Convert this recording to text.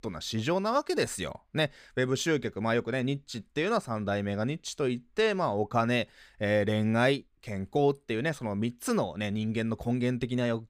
トな市場なわけですよ。ね。ウェブ集客、まあ、よくね、ニッチっていうのは三代目がニッチといって、まあ、お金、えー、恋愛、健康っていうね、その三つのね、人間の根源的な欲